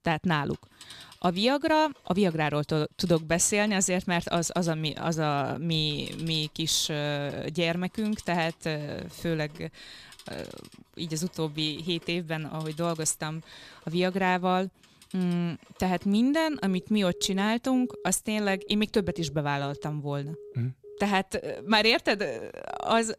Tehát náluk. A Viagra, a Viagráról t- tudok beszélni azért, mert az, az, ami, az a mi, mi kis uh, gyermekünk, tehát uh, főleg uh, így az utóbbi hét évben, ahogy dolgoztam a Viagrával. Mm, tehát minden, amit mi ott csináltunk, az tényleg én még többet is bevállaltam volna. Mm. Tehát már érted, Az